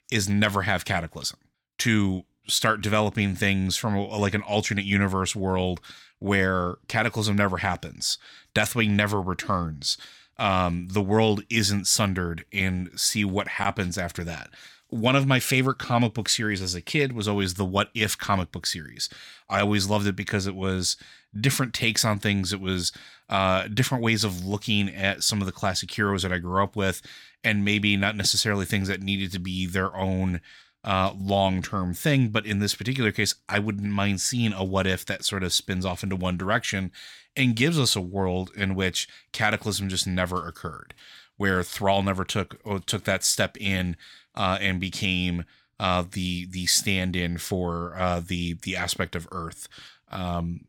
is never have Cataclysm. To start developing things from like an alternate universe world where Cataclysm never happens, Deathwing never returns. Um, the world isn't sundered and see what happens after that. One of my favorite comic book series as a kid was always the What If comic book series. I always loved it because it was different takes on things, it was uh, different ways of looking at some of the classic heroes that I grew up with, and maybe not necessarily things that needed to be their own. Uh, long-term thing but in this particular case i wouldn't mind seeing a what if that sort of spins off into one direction and gives us a world in which cataclysm just never occurred where thrall never took or took that step in uh, and became uh, the the stand-in for uh, the the aspect of earth um,